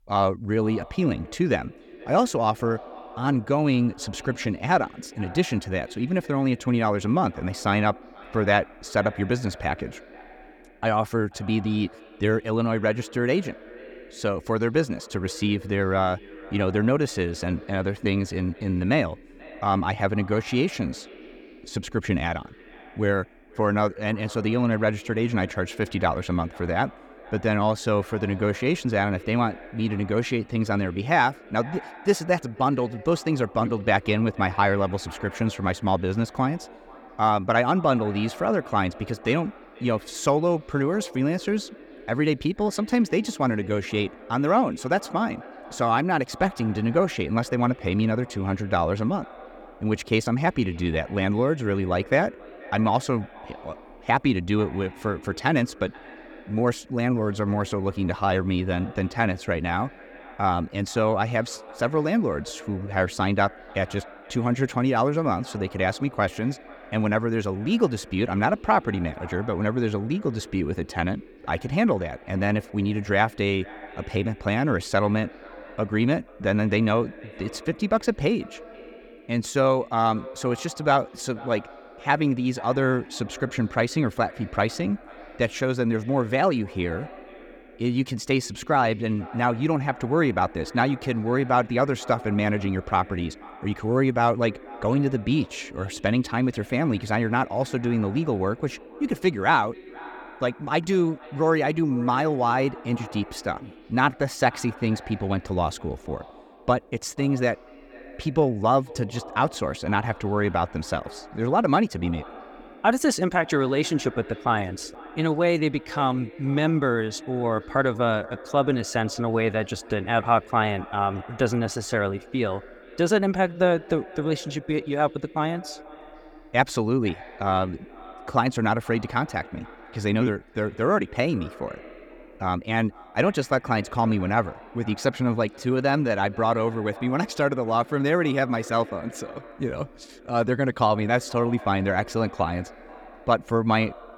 uh, really appealing to them. I also offer ongoing subscription add-ons in addition to that. So even if they're only at $20 a month and they sign up for that set up your business package, I offer to be the their Illinois registered agent. So for their business to receive their, uh, you know, their notices and, and other things in in the mail. Um, i have a negotiations subscription add-on where for another and, and so the illinois registered agent i charge $50 a month for that but then also for the negotiations add-on if they want me to negotiate things on their behalf now th- this is that's bundled those things are bundled back in with my higher level subscriptions for my small business clients um, but i unbundle these for other clients because they don't you know solo freelancers everyday people sometimes they just want to negotiate on their own so that's fine so i'm not expecting to negotiate unless they want to pay me another $200 a month in which case i'm happy to do that landlords really like that i'm also happy to do it with, for, for tenants but more landlords are more so looking to hire me than, than tenants right now um, and so i have s- several landlords who have signed up at just $220 a month so they could ask me questions and whenever there's a legal dispute i'm not a property manager but whenever there's a legal dispute with a tenant i can handle that and then if we need to draft a, a payment plan or a settlement agreement then, then they know it's 50 bucks a page and so, um, so it's just about so like having these other subscription pricing or flat fee pricing that shows them there's more value here. You can stay subscribed, and now you don't have to worry about this. Now you can worry about the other stuff and managing your properties, or you can worry about like going to the beach or spending time with your family because now you're not also doing the legal work, which you could figure out. Like I do, Rory, I do mile wide, inch deep stuff. Not the sexy things people went to law school for, but it's things that people love to just outsource and not have to worry about themselves there's a lot of money to be made there how does this impact your relationship with the clients in a way they become members or part of a, a club in a sense in a way that just an ad hoc client um, doesn't necessarily feel does that impact the, the the relationship you have with the clients absolutely um, clients are not afraid to contact me because they know they're, they're they're already paying me for it um, and i don't just let clients call me whenever with the exception of like two of them that i brought over with me when i started the law firm they already have my cell phone so you know uh, they're going to call me that's totally fine they're excellent clients but for my